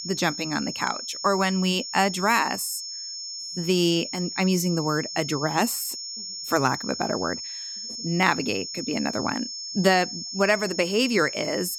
the jumping on the couch or when we address the, and I'm using the word address for lack of a better word. Navigate could be another one. The whatever the behavior is,